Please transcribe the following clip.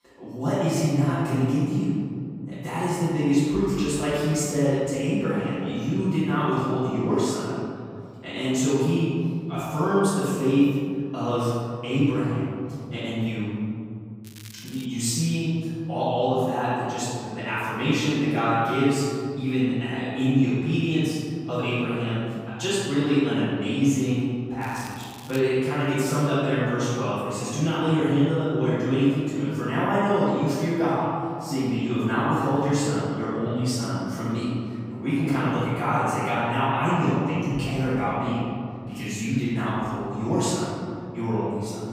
What is he not going to give you? That is the biggest proof. Just like he said to Abraham, you did not withhold your son. And so he affirms the faith of Abraham, and you. You see all of that, that just the affirmation that God gives, even in the obedience of Abraham, just really an amazing passage. But it kind of gets summed up there in verse 12, where he says, Do not lay your hand on the boy or do anything to him, for now I know that you fear God, seeing that you have not withheld your son, your only son, from me. And we can kind of look at God and say, God, now I know that you care about me because you did not withhold your son. Your only son.